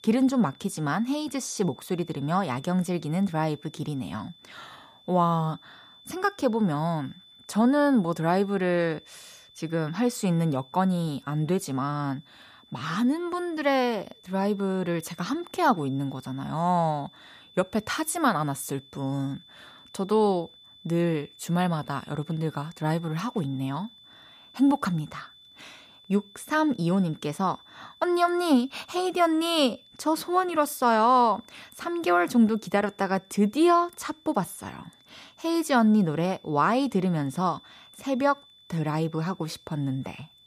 길은 좀 막히지만 헤이즈 씨 목소리 들으며 야경 즐기는 드라이브 길이네요. 와, 생각해보면 저는 뭐 드라이브를 지금 할수 있는 여건이 안 되지만 많은 분들의 드라이브를 제가 함께하고 있는 거잖아요. 옆에 타지만 않았을 뿐 저도 늘 주말마다 여러분들과 드라이브를 하고 있네요. 행복합니다. 632호님께서 언니 언니 헤이디 언니 저 소원 이뤘어요. 3개월 정도 기다렸다가 드디어 차 뽑았어요. 헤이지 언니 노래 와이 들으면서 새벽 드라이브 하고 싶었는데